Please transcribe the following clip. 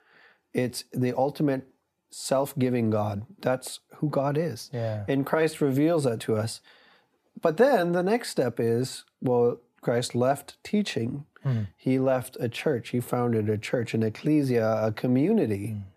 So. It's the ultimate self giving God. That's who God is. Yeah. And Christ reveals that to us. But then the next step is well, Christ left teaching. Hmm. He left a church. He founded a church, an ecclesia, a community.